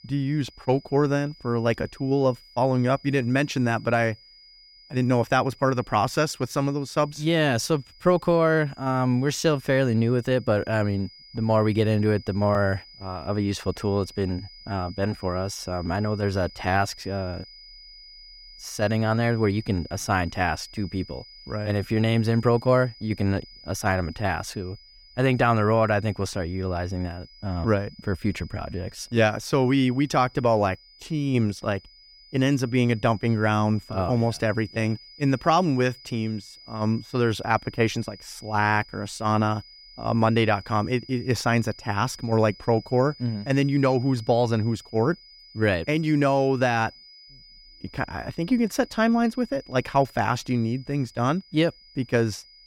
do you use Procore then for like a tool of following up? You didn't mention that, but I. I didn't know if that was part of the process with some of those subs. Yeah, so Procore, um, we're still fairly new with it, but I mean, the more we get into it, the more uh, of a useful tool it's been, uh, been for us. Um, I know there's a task uh, setting on there where you can assign tasks to people, right? And if your name's in Procore, you can assign them a task. Who, I think, down the road, I think we'll start utilizing that, uh, right, for future projects. Yeah. So we we talked about like teams, like it ends up being a dumping ground for oh, almost yeah. everything. Yeah. And the problem with teams um, so there's applications like Slack or Asana, uh, Monday.com, it, it assigns a task more like Procore mm-hmm. and then you know who's balls and who's court. Right. And you know that you can, I think you can set timelines with it like how fast you need things done. Yep. Because